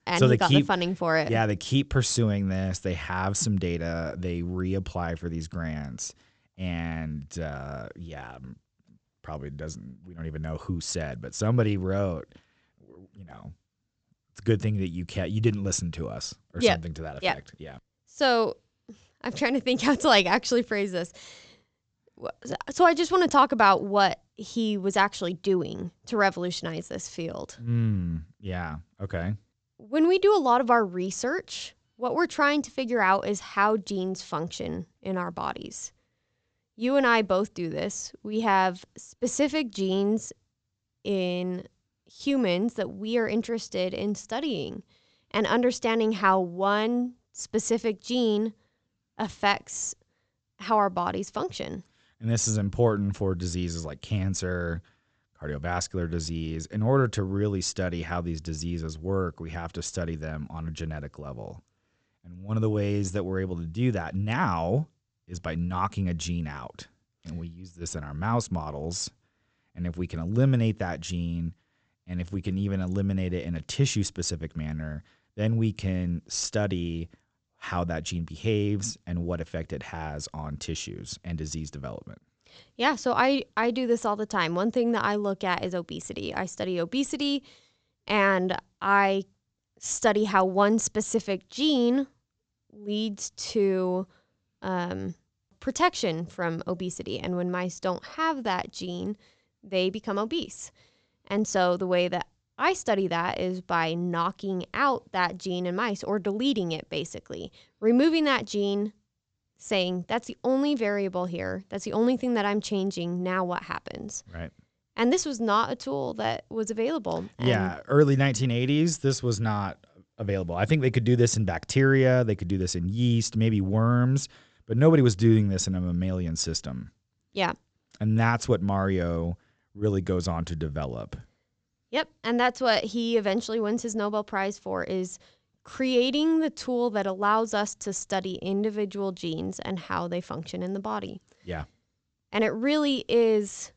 yeah. and so he they got keep, the funding for it yeah they keep pursuing this they have some data they reapply for these grants and uh yeah Probably doesn't, we don't even know who said, but somebody wrote, you know, it's a good thing that you can't, you didn't listen to us or yep. something to that effect. Yep. Yeah. So I'm trying to think how to like actually phrase this. So I just want to talk about what he was actually doing to revolutionize this field. Mm, yeah. Okay. When we do a lot of our research, what we're trying to figure out is how genes function in our bodies. You and I both do this. We have specific genes in humans that we are interested in studying and understanding how one specific gene affects how our bodies function. And this is important for diseases like cancer, cardiovascular disease. In order to really study how these diseases work, we have to study them on a genetic level. And one of the ways that we're able to do that now is by knocking a gene out. and we use this in our mouse models. and if we can eliminate that gene, and if we can even eliminate it in a tissue-specific manner, then we can study how that gene behaves and what effect it has on tissues and disease development. yeah, so i, I do this all the time. one thing that i look at is obesity. i study obesity. and i study how one specific gene leads to um, Protection from obesity. And when mice don't have that gene, they become obese. And so the way that I study that is by knocking out that gene in mice or deleting it, basically, removing that gene, saying, That's the only variable here. That's the only thing that I'm changing. Now what happens? Right. And this was not a tool that was available. And yeah. Early 1980s, this was not available. I think they could do this in bacteria, they could do this in yeast, maybe worms but nobody was doing this in a mammalian system. Yeah. And that's what Mario really goes on to develop. Yep, and that's what he eventually wins his Nobel Prize for is creating the tool that allows us to study individual genes and how they function in the body. Yeah. And it really is